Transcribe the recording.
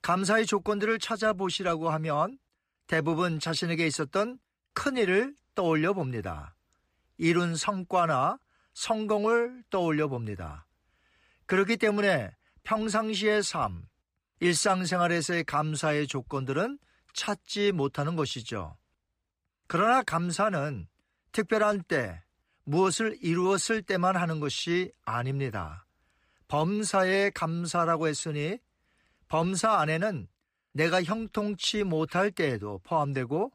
감사의 조건들을 찾아보시라고 하면 대부분 자신에게 있었던 큰 일을 떠올려 봅니다. 이룬 성과나 성공을 떠올려 봅니다. 그렇기 때문에 평상시의 삶. 일상생활에서의 감사의 조건들은 찾지 못하는 것이죠. 그러나 감사는 특별한 때, 무엇을 이루었을 때만 하는 것이 아닙니다. 범사의 감사라고 했으니, 범사 안에는 내가 형통치 못할 때에도 포함되고,